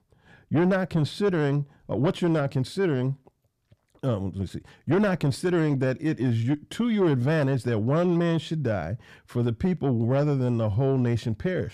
You're not considering. Uh, what you're not considering, um, let me see, you're not considering that it is you, to your advantage that one man should die for the people rather than the whole nation